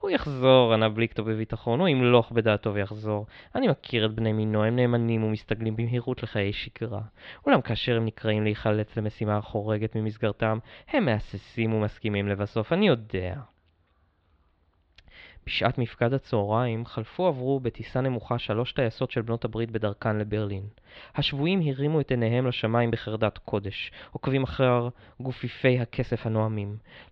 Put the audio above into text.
הוא יחזור, ענה בליקטו בביטחון, הוא ימלוך בדעתו ויחזור. אני מכיר את בני מינו, הם נאמנים ומסתגלים במהירות לחיי שגרה. אולם כאשר הם נקראים להיחלץ למשימה החורגת ממסגרתם, הם מהססים ומסכימים לבסוף, אני יודע. בשעת מפקד הצהריים חלפו עברו בטיסה נמוכה שלוש טייסות של בנות הברית בדרכן לברלין. השבויים הרימו את עיניהם לשמיים בחרדת קודש, עוקבים אחר גופיפי הכסף הנואמים.